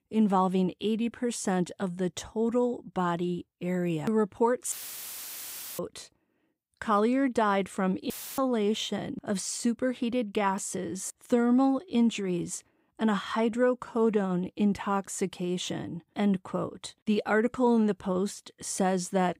involving 80% of the total body area. The report quote, Collier died from inhalation of superheated gases, thermal injuries, and a hydrocodone intoxication. End quote. The article in the Post says that